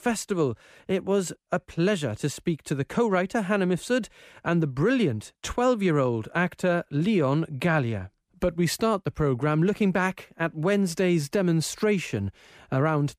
Festival. It was a pleasure to speak to the co writer, Hannah Mifsud, and the brilliant 12 year old actor, Leon Gallia but we start the program looking back at wednesday's demonstration around